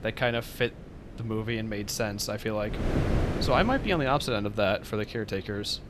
that kind of fit the movie and made sense. I feel like, so I might be on the opposite end of that for the caretakers.